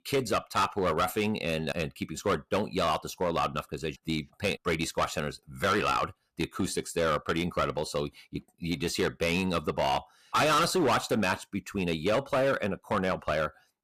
kids up top who are roughing and and keeping score, don't yell out the score loud enough because the paint, Brady squash center is very loud. The acoustics there are pretty incredible, so you you just hear banging of the ball. I honestly watched a match between a Yale player and a Cornell player